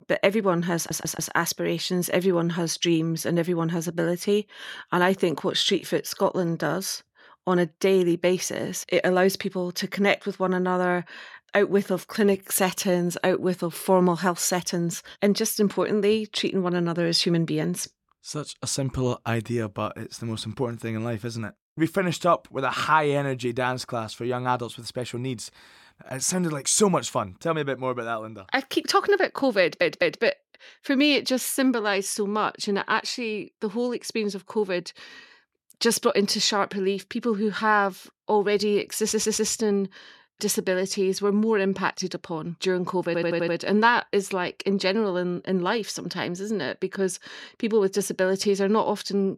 but everyone has aspirations, everyone has dreams and everyone has ability. And I think what Street Streetfit Scotland does on a daily basis, it allows people to connect with one another outwith of clinic settings, outwith of formal health settings, and just importantly, treating one another as human beings. Such a simple idea, but it's the most important thing in life, isn't it? We finished up with a high energy dance class for young adults with special needs. It sounded like so much fun. Tell me a bit more about that, Linda. I keep talking about COVID, but for me, it just symbolized so much. And it actually, the whole experience of COVID. Just brought into sharp relief, people who have already existing disabilities were more impacted upon during COVID. And that is like in general in, in life sometimes, isn't it? Because people with disabilities are not often